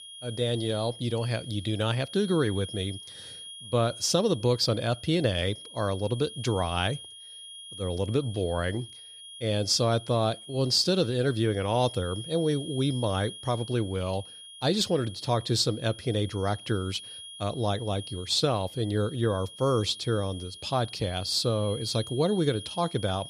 Uh, Danielle, you don't have you do not have to agree with me, but some of the books on FP&A are a little bit dry, they're a little bit boring, and so I thought, well, instead of interviewing an author, and we, we might probably will, I just wanted to talk to some FP&A directors uh, like like yourself, and you're you're our first here on this podcast. So it's like, what are we going to talk about?